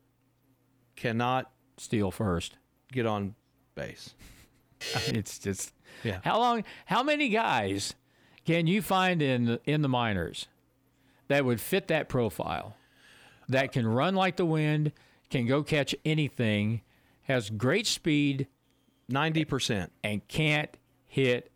cannot steal first, get on base. It's just yeah. How long? How many guys can you find in in the minors that would fit that profile? That can run like the wind, can go catch anything, has great speed. 90%. Ninety percent. And can't hit